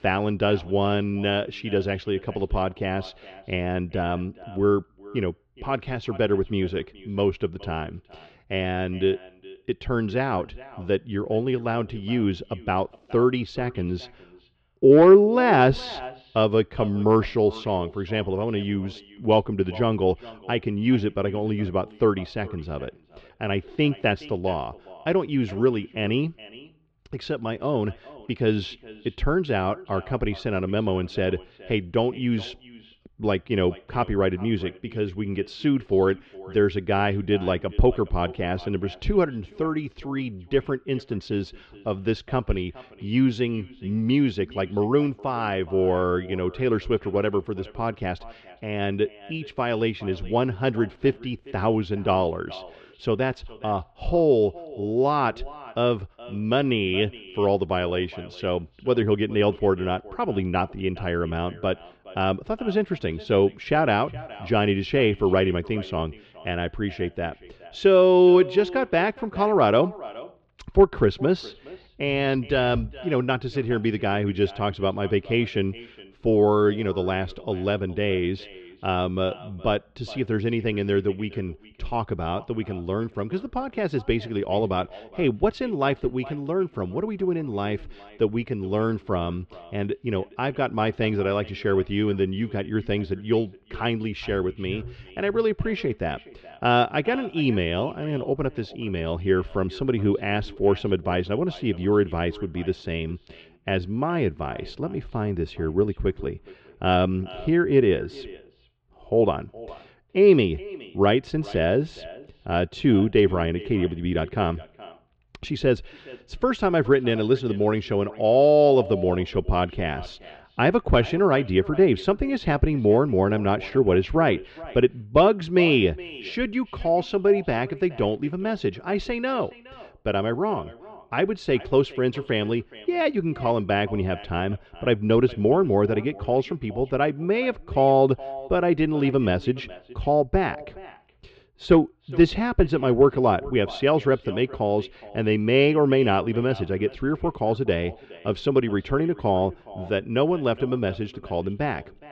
does one. Uh, She does actually a couple of podcasts. And um, we're, you know, podcasts are better with music most of the time. And it turns out that you're only allowed to use about 30 seconds or less. Of a commercial song. For example, if I want to use Welcome to the Jungle, I can use it, but I can only use about 30 seconds of it. And I think that's the law. I don't use really any except my own because it turns out our company sent out a memo and said, hey, don't use like, you know, copyrighted music because we can get sued for it. There's a guy who did like a poker podcast and there was 233 different instances of this company using music like Maroon 5 or, you know, Taylor Swift or whatever for this podcast and each violation is $150,000. So that's a whole lot of money for all the violations. So whether he'll get nailed for it or not, probably not the entire amount, but um, I thought that was interesting. So, shout out Johnny DeShay for writing my theme song, and I appreciate that. So, I just got back from Colorado for Christmas, and, um, you know, not to sit here and be the guy who just talks about my vacation for, you know, the last 11 days. Um, uh, but to see if there's anything in there that we can talk about that we can learn from, because the podcast is basically all about, hey, what's in life that we can learn from? What are we doing in life that we can learn from? And you know, I've got my things that I like to share with you, and then you've got your things that you'll kindly share with me, and I really appreciate that. Uh, I got an email. I'm gonna open up this email here from somebody who asked for some advice. And I want to see if your advice would be the same as my advice. Let me find this here really quickly. Um, here it is. Hold on. Amy writes and says uh, to Dave Ryan at KWB.com. She says, It's the first time I've written in and listened to the morning show and all of the morning show podcasts. I have a question or idea for Dave. Something is happening more and more, and I'm not sure what is right, but it bugs me. Should you call somebody back if they don't leave a message? I say no, but am I wrong? I would say, close friends or family, yeah, you can call them back when you have time, but I've noticed more and more that I get calls from people that I may have called, but I didn't leave a message. Call back. So, this happens at my work a lot. We have sales reps that make calls, and they may or may not leave a message. I get three or four calls a day of somebody returning a call that no one left them a message to call them back.